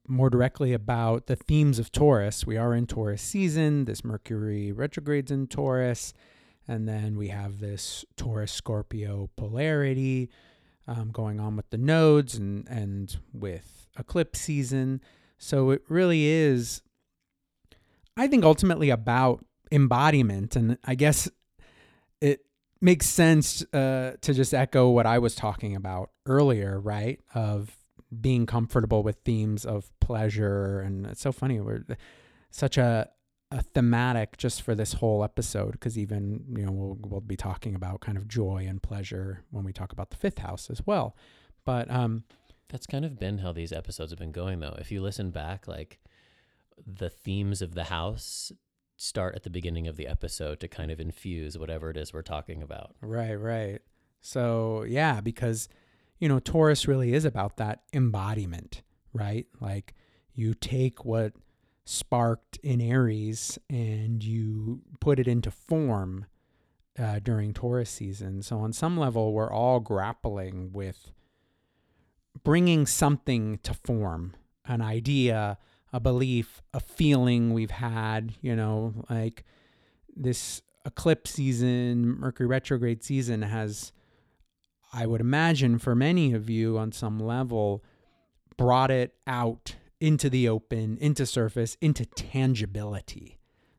more directly about the themes of Taurus. We are in Taurus season. This Mercury retrogrades in Taurus. And then we have this Taurus Scorpio polarity um, going on with the nodes and, and with eclipse season. So, it really is, I think, ultimately about embodiment. And I guess it. Makes sense uh, to just echo what I was talking about earlier, right? Of being comfortable with themes of pleasure. And it's so funny. We're such a, a thematic just for this whole episode, because even, you know, we'll, we'll be talking about kind of joy and pleasure when we talk about the fifth house as well. But um, that's kind of been how these episodes have been going, though. If you listen back, like the themes of the house, Start at the beginning of the episode to kind of infuse whatever it is we're talking about, right? Right, so yeah, because you know, Taurus really is about that embodiment, right? Like you take what sparked in Aries and you put it into form uh, during Taurus season. So, on some level, we're all grappling with bringing something to form, an idea. A belief, a feeling we've had, you know, like this eclipse season, Mercury retrograde season has, I would imagine, for many of you on some level, brought it out into the open, into surface, into tangibility,